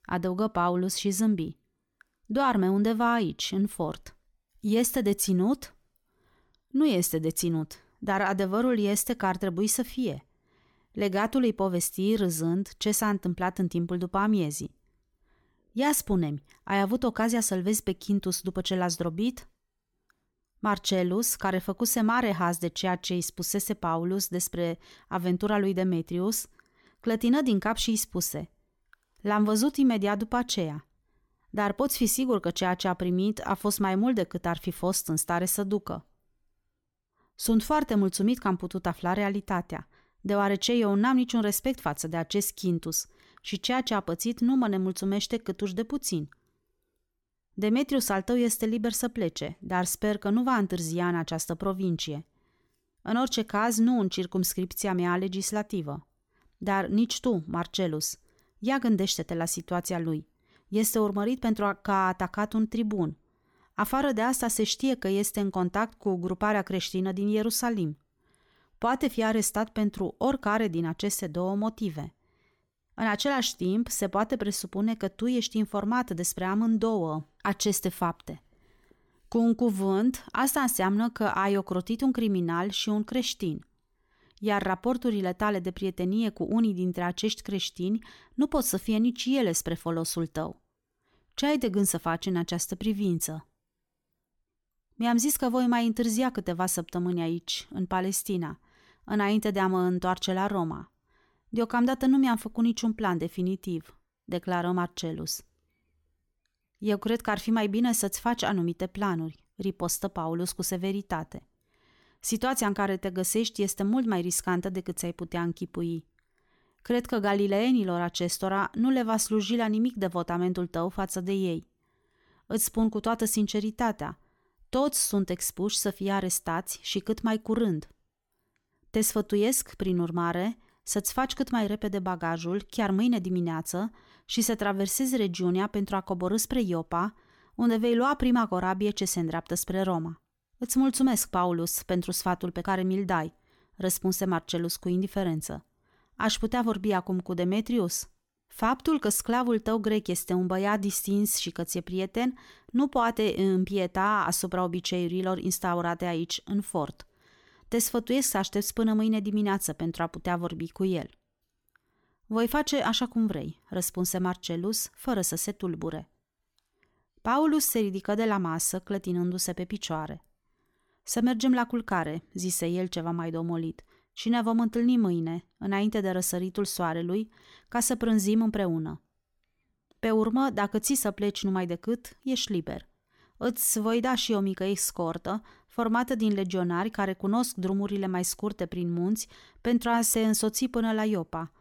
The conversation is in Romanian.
adăugă Paulus și zâmbi. Doarme undeva aici, în fort. Este deținut? Nu este deținut, dar adevărul este că ar trebui să fie. Legatul îi povesti râzând ce s-a întâmplat în timpul după amiezii. Ia spune ai avut ocazia să-l vezi pe Quintus după ce l-a zdrobit? Marcelus, care făcuse mare haz de ceea ce îi spusese Paulus despre aventura lui Demetrius, clătină din cap și îi spuse – L-am văzut imediat după aceea. Dar poți fi sigur că ceea ce a primit a fost mai mult decât ar fi fost în stare să ducă. Sunt foarte mulțumit că am putut afla realitatea, deoarece eu n-am niciun respect față de acest chintus și ceea ce a pățit nu mă ne mulțumește uși de puțin. Demetrius al tău, este liber să plece, dar sper că nu va întârzia în această provincie. În orice caz, nu în circumscripția mea legislativă. Dar nici tu, Marcelus, Ia gândește-te la situația lui. Este urmărit pentru a- că a atacat un tribun. Afară de asta se știe că este în contact cu gruparea creștină din Ierusalim. Poate fi arestat pentru oricare din aceste două motive. În același timp, se poate presupune că tu ești informat despre amândouă aceste fapte. Cu un cuvânt, asta înseamnă că ai ocrotit un criminal și un creștin. Iar raporturile tale de prietenie cu unii dintre acești creștini nu pot să fie nici ele spre folosul tău. Ce ai de gând să faci în această privință? Mi-am zis că voi mai întârzia câteva săptămâni aici, în Palestina, înainte de a mă întoarce la Roma. Deocamdată nu mi-am făcut niciun plan definitiv, declară Marcelus. Eu cred că ar fi mai bine să-ți faci anumite planuri, ripostă Paulus cu severitate. Situația în care te găsești este mult mai riscantă decât ți-ai putea închipui. Cred că galileenilor acestora nu le va sluji la nimic de votamentul tău față de ei. Îți spun cu toată sinceritatea, toți sunt expuși să fie arestați și cât mai curând. Te sfătuiesc, prin urmare, să-ți faci cât mai repede bagajul, chiar mâine dimineață, și să traversezi regiunea pentru a coborâ spre Iopa, unde vei lua prima corabie ce se îndreaptă spre Roma. Îți mulțumesc, Paulus, pentru sfatul pe care mi-l dai, răspunse Marcelus cu indiferență. Aș putea vorbi acum cu Demetrius? Faptul că sclavul tău grec este un băiat distins și că ți-e prieten nu poate împieta asupra obiceiurilor instaurate aici în fort. Te sfătuiesc să aștepți până mâine dimineață pentru a putea vorbi cu el. Voi face așa cum vrei, răspunse Marcelus, fără să se tulbure. Paulus se ridică de la masă, clătinându-se pe picioare. Să mergem la culcare, zise el ceva mai domolit, și ne vom întâlni mâine, înainte de răsăritul soarelui, ca să prânzim împreună. Pe urmă, dacă ți să pleci numai decât, ești liber. Îți voi da și o mică escortă, formată din legionari care cunosc drumurile mai scurte prin munți pentru a se însoți până la Iopa,